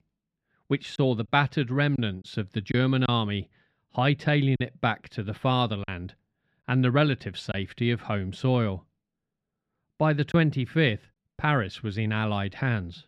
which saw the battered remnants of the German army hightailing it back to the fatherland, and the relative safety of home soil. By the 25th, Paris was in Allied hands.